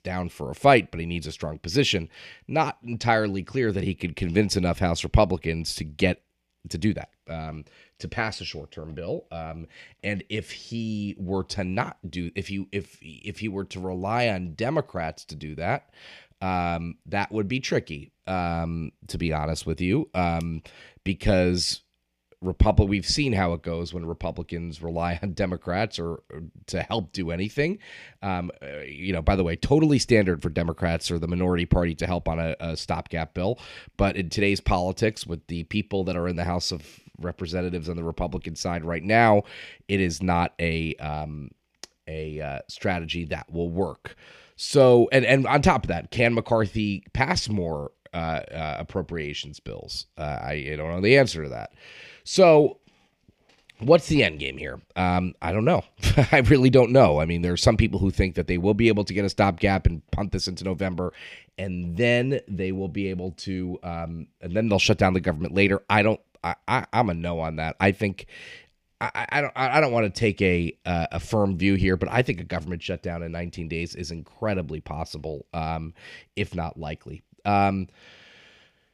down for a fight, but he needs a strong position, not entirely clear that he could convince enough House Republicans to get to do that um, to pass a short term bill um, and if he were to not do if you if if he were to rely on democrats to do that um that would be tricky um to be honest with you um because Republic, we've seen how it goes when Republicans rely on Democrats or, or to help do anything, um, you know, by the way, totally standard for Democrats or the minority party to help on a, a stopgap bill. But in today's politics with the people that are in the House of Representatives on the Republican side right now, it is not a um, a uh, strategy that will work. So and, and on top of that, can McCarthy pass more? Uh, uh Appropriations bills. Uh, I, I don't know the answer to that. So, what's the end game here? Um I don't know. I really don't know. I mean, there are some people who think that they will be able to get a stopgap and punt this into November, and then they will be able to, um and then they'll shut down the government later. I don't. I, I, I'm a no on that. I think. I, I don't. I don't want to take a uh, a firm view here, but I think a government shutdown in 19 days is incredibly possible, um if not likely. Um